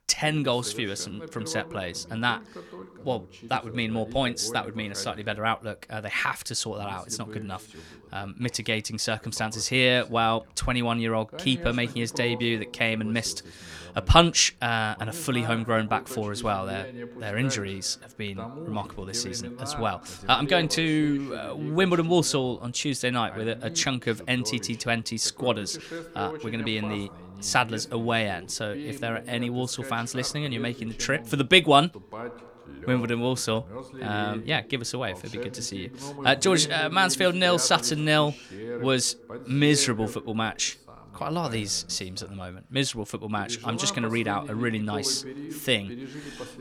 10 goals fewer from set plays and that well that would mean more points that would mean a slightly better outlook uh, they have to sort that out it's not good enough um, mitigating circumstances here well 21 year old keeper making his debut that came and missed a punch uh, and a fully homegrown back four as well their their injuries have been remarkable this season as well uh, i'm going to uh, wimbledon walsall on tuesday night with a, a chunk of ntt20 squatters uh, we're going to be in the saddlers away end so if there are any walsall fans listening and you're making the trip for the big one Wimbledon, Warsaw, um, yeah, give us away wave. It'd be good to see you, uh, George. Uh, Mansfield nil, Sutton nil, was miserable football match. Quite a lot of these seems at the moment. Miserable football match. I'm just going to read out a really nice thing